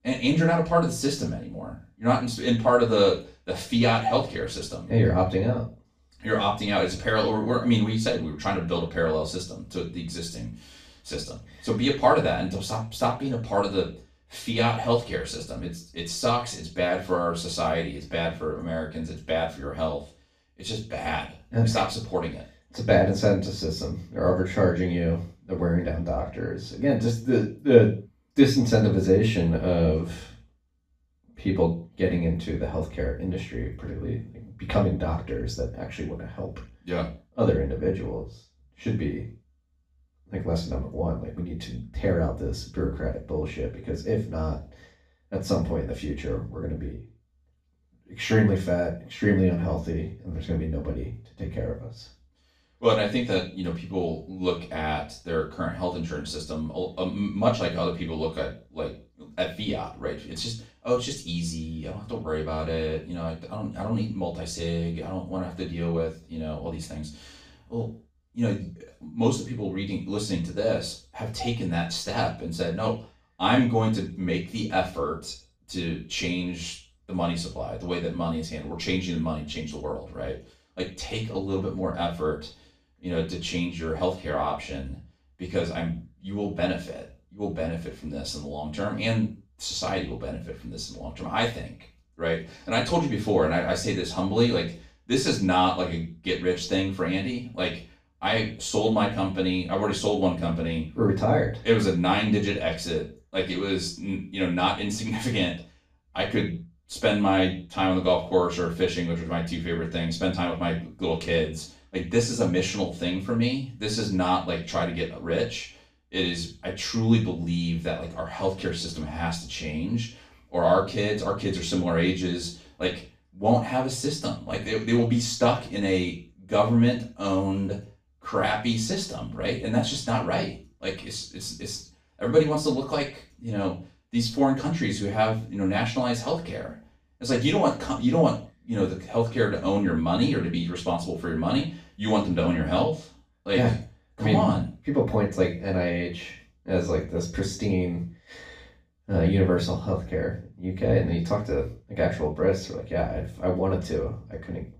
and, and you're not a part of the system anymore you're not in, in part of the the fiat healthcare system yeah hey, you're opting out You're opting out. It's a parallel. I mean, we say we were trying to build a parallel system to the existing system. So be a part of that and stop. Stop being a part of the fiat healthcare system. It's it sucks. It's bad for our society. It's bad for Americans. It's bad for your health. It's just bad. Stop supporting it. It's a bad incentive system. They're overcharging you. They're wearing down doctors. Again, just the the disincentivization of people getting into the healthcare industry particularly like becoming doctors that actually want to help yeah. other individuals should be like lesson number one like we need to tear out this bureaucratic bullshit because if not at some point in the future we're going to be extremely fat extremely unhealthy and there's going to be nobody to take care of us well and i think that you know people look at their current health insurance system much like other people look at like at fiat, right? It's just, oh, it's just easy. I don't have to worry about it. You know, I, I don't I don't need multi sig. I don't want to have to deal with, you know, all these things. Well, you know, most of the people reading listening to this have taken that step and said, no, I'm going to make the effort to change the money supply, the way that money is handled. We're changing the money, to change the world, right? Like take a little bit more effort, you know, to change your healthcare option because I'm you will benefit will benefit from this in the long term and society will benefit from this in the long term i think right and i told you before and i, I say this humbly like this is not like a get rich thing for andy like i sold my company i've already sold one company We're retired it was a nine digit exit like it was you know not insignificant i could spend my time on the golf course or fishing which are my two favorite things spend time with my little kids like this is a missional thing for me this is not like try to get rich it is, I truly believe that like our healthcare system has to change or our kids, our kids are similar ages, like won't have a system. Like they, they will be stuck in a government owned, crappy system, right? And that's just not right. Like it's, it's, it's, everybody wants to look like, you know, these foreign countries who have, you know, nationalized healthcare. It's like you don't want, you don't want, you know, the healthcare to own your money or to be responsible for your money. You want them to own your health. Like, yeah come I mean, on people point to like nih as like this pristine uh, universal health care uk and then you talk to like actual brits they're like yeah if i wanted to i couldn't